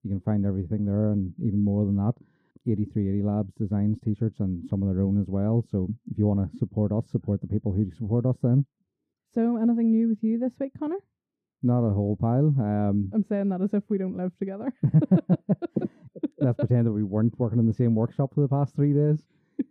you can find everything there, and even more than that 8380 Labs designs, t shirts, and some of their own as well. So, if you want to support us, support the people who support us then. So, anything new with you this week, Connor? Not a whole pile. Um, I'm saying that as if we don't live together. Let's pretend that we weren't working in the same workshop for the past three days.